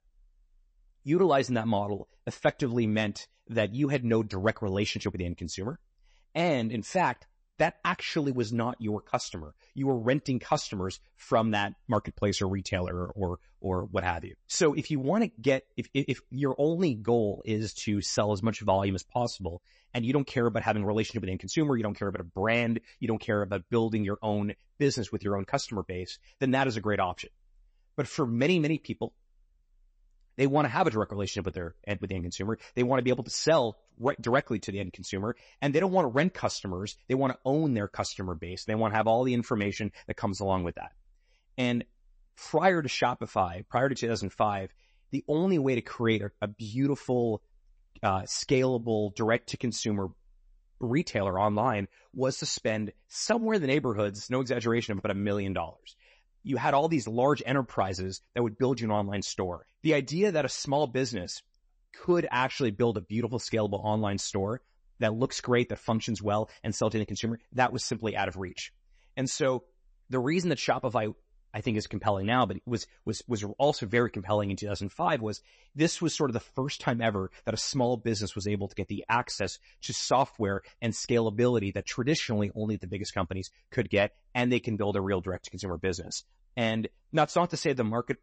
utilizing that model effectively meant that you had no direct relationship with the end consumer and in fact that actually was not your customer you were renting customers from that marketplace or retailer or or, or what have you so if you want to get if, if your only goal is to sell as much volume as possible and you don't care about having a relationship with a consumer you don't care about a brand you don't care about building your own business with your own customer base then that is a great option but for many many people they want to have a direct relationship with their end, with the end consumer. They want to be able to sell re- directly to the end consumer, and they don't want to rent customers. They want to own their customer base. They want to have all the information that comes along with that. And prior to Shopify, prior to two thousand five, the only way to create a, a beautiful, uh, scalable direct to consumer retailer online was to spend somewhere in the neighborhoods. No exaggeration, about a million dollars. You had all these large enterprises that would build you an online store. The idea that a small business could actually build a beautiful, scalable online store that looks great, that functions well, and sell to the consumer—that was simply out of reach. And so, the reason that Shopify, I think, is compelling now, but was was was also very compelling in 2005, was this was sort of the first time ever that a small business was able to get the access to software and scalability that traditionally only the biggest companies could get, and they can build a real direct-to-consumer business. And that's not, not to say the market